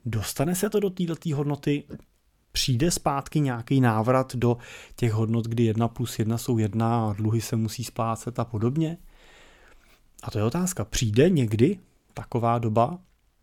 dostane se to do této hodnoty, Přijde zpátky nějaký návrat do těch hodnot, kdy jedna plus jedna jsou jedna a dluhy se musí splácet a podobně? A to je otázka: přijde někdy taková doba?